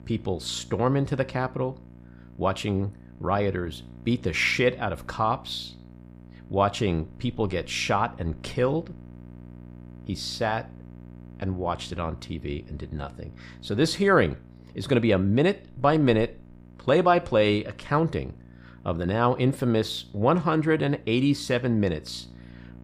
people storm into the Capitol, watching rioters. Beat the shit out of cops, watching people get shot and killed. He sat and watched it on TV and did nothing. So, this hearing is going to be a minute by minute, play by play accounting of the now infamous 187 minutes